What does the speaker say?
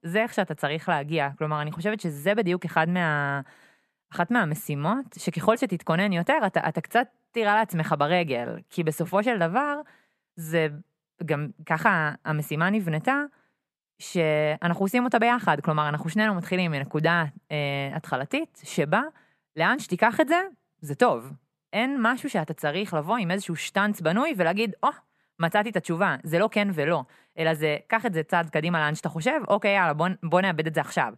זה איך שאתה צריך להגיע. כלומר, אני חושבת שזה בדיוק אחד מה... אחת מהמשימות, שככל שתתכונן יותר, אתה, אתה קצת תראה לעצמך ברגל. כי בסופו של דבר, זה גם ככה המשימה נבנתה. שאנחנו עושים אותה ביחד, כלומר, אנחנו שנינו מתחילים מנקודה אה, התחלתית, שבה לאן שתיקח את זה, זה טוב. אין משהו שאתה צריך לבוא עם איזשהו שטאנץ בנוי ולהגיד, אוח, oh, מצאתי את התשובה, זה לא כן ולא, אלא זה, קח את זה צעד קדימה לאן שאתה חושב, אוקיי, יאללה, בוא, בוא נאבד את זה עכשיו.